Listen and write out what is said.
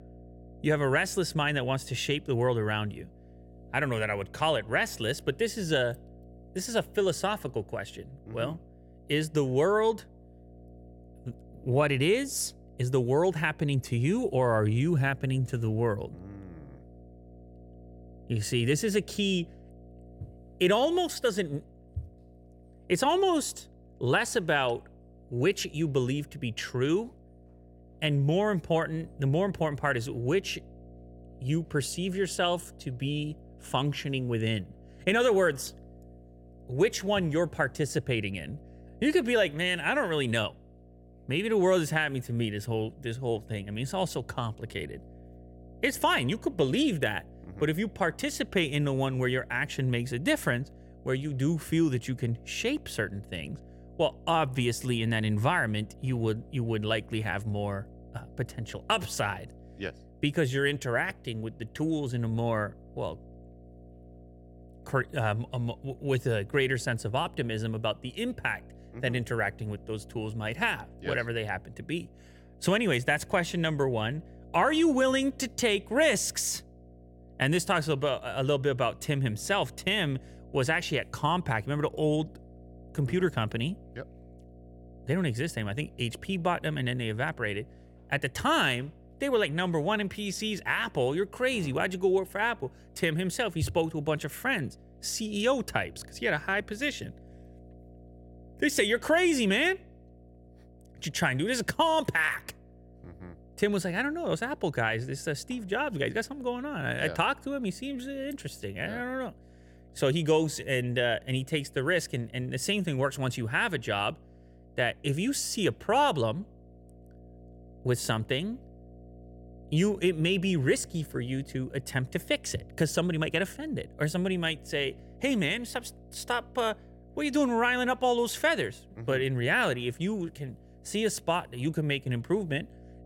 you have a restless mind that wants to shape the world around you. I don't know that I would call it restless, but this is a this is a philosophical question. Mm-hmm. Well, is the world what it is? Is the world happening to you or are you happening to the world? Mm. You see, this is a key it almost doesn't it's almost less about which you believe to be true. And more important, the more important part is which you perceive yourself to be functioning within. In other words, which one you're participating in. You could be like, man, I don't really know. Maybe the world is happening to me, this whole, this whole thing. I mean, it's all so complicated. It's fine. You could believe that. Mm-hmm. But if you participate in the one where your action makes a difference, where you do feel that you can shape certain things. Well, obviously, in that environment, you would you would likely have more uh, potential upside. Yes, because you're interacting with the tools in a more well, um, um, with a greater sense of optimism about the impact mm-hmm. that interacting with those tools might have, yes. whatever they happen to be. So, anyways, that's question number one. Are you willing to take risks? And this talks about, a little bit about Tim himself. Tim was actually at Compact. Remember the old computer company yep they don't exist anymore i think hp bought them and then they evaporated at the time they were like number one in pcs apple you're crazy mm-hmm. why'd you go work for apple tim himself he spoke to a bunch of friends ceo types because he had a high position they say you're crazy man what you trying to do this is a compact mm-hmm. tim was like i don't know those apple guys this uh, steve jobs guys got something going on i, yeah. I talked to him he seems interesting i yeah. don't know so he goes and uh, and he takes the risk and and the same thing works once you have a job that if you see a problem with something, you it may be risky for you to attempt to fix it because somebody might get offended or somebody might say, "Hey man, stop! Stop! Uh, what are you doing? Riling up all those feathers?" Mm-hmm. But in reality, if you can see a spot that you can make an improvement,